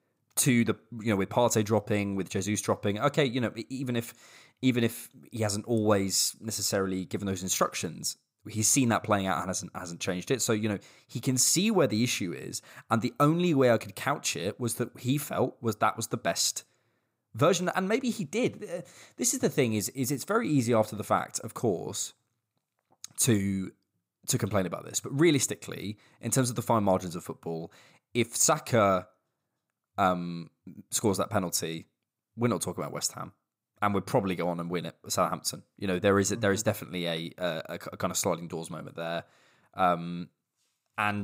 to the you know with Partey dropping with Jesus dropping. Okay, you know even if even if he hasn't always necessarily given those instructions, he's seen that playing out and hasn't hasn't changed it. So you know he can see where the issue is, and the only way I could couch it was that he felt was that was the best version and maybe he did this is the thing is is it's very easy after the fact of course to to complain about this but realistically in terms of the fine margins of football if saka um scores that penalty we're not talking about west ham and we'd probably go on and win it southampton you know there is mm-hmm. there is definitely a, a a kind of sliding doors moment there um